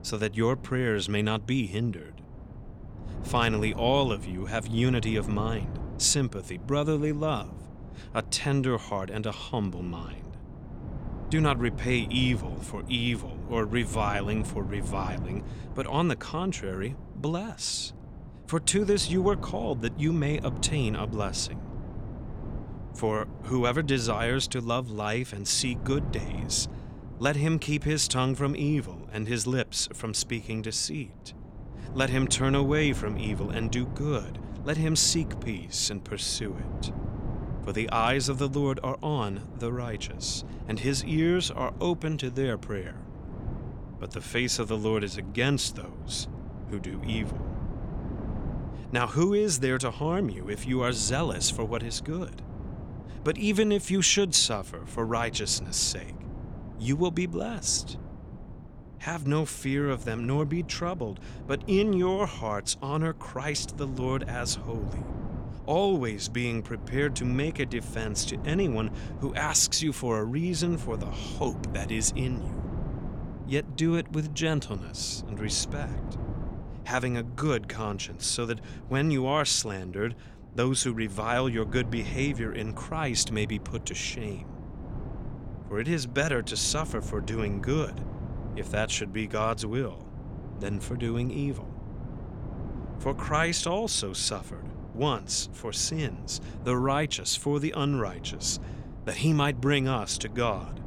so that your prayers may not be hindered finally all of you have unity of mind sympathy brotherly love a tender heart and a humble mind do not repay evil for evil, or reviling for reviling, but on the contrary, bless. For to this you were called, that you may obtain a blessing. For whoever desires to love life and see good days, let him keep his tongue from evil and his lips from speaking deceit. Let him turn away from evil and do good. Let him seek peace and pursue it. For the eyes of the Lord are on the righteous, and his ears are open to their prayer. But the face of the Lord is against those who do evil. Now who is there to harm you if you are zealous for what is good? But even if you should suffer for righteousness' sake, you will be blessed. Have no fear of them, nor be troubled, but in your hearts honor Christ the Lord as holy. Always being prepared to make a defense to anyone who asks you for a reason for the hope that is in you. Yet do it with gentleness and respect, having a good conscience, so that when you are slandered, those who revile your good behavior in Christ may be put to shame. For it is better to suffer for doing good, if that should be God's will, than for doing evil. For Christ also suffered. Once for sins, the righteous for the unrighteous, that he might bring us to God,